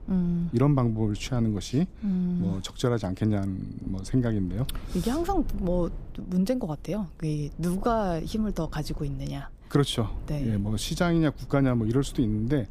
이런 방법을 취하는 것이 음. 뭐 적절하지 않겠냐 뭐 생각인데요. 이게 항상 뭐 문제인 것 같아요. 그게 누가 힘을 더 가지고 있느냐. 그렇죠. 네. 예, 뭐 시장이냐, 국가냐, 뭐 이럴 수도 있는데